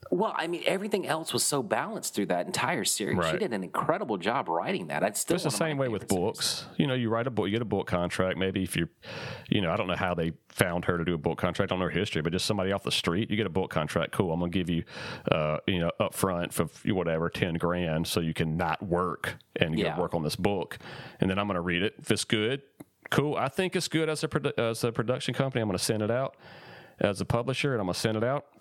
Well, I mean, everything else was so balanced through that entire series. Right. She did an incredible job writing that. That's still it's the same way with series. books. You know, you write a book. You get a book contract. Maybe if you're, you know, I don't know how they found her to do a book contract. I don't know her history, but just somebody off the street. You get a book contract. Cool. I'm gonna give you, uh, you know, upfront for whatever ten grand, so you can not work and get yeah. work on this book. And then I'm gonna read it. If it's good, cool. I think it's good as a produ- as a production company. I'm gonna send it out. As a publisher, and I'm gonna send it out. If